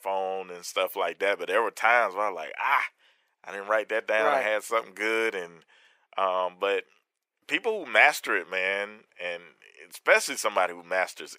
phone and stuff like that. But there were times where I was like, ah. I didn't write that down. Right. I had something good, and um, but people who master it, man, and especially somebody who masters